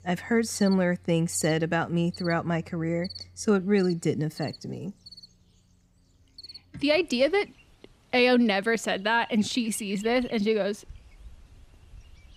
I've heard similar things said about me throughout my career, so it really didn't affect me. The idea that Ao never said that and she sees this and she goes,